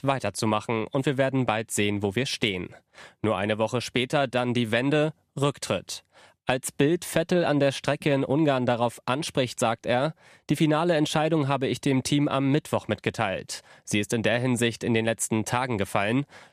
weiterzumachen und wir werden bald sehen, wo wir stehen. Nur eine Woche später dann die Wende, Rücktritt. Als Bild Vettel an der Strecke in Ungarn darauf anspricht, sagt er, die finale Entscheidung habe ich dem Team am Mittwoch mitgeteilt. Sie ist in der Hinsicht in den letzten Tagen gefallen.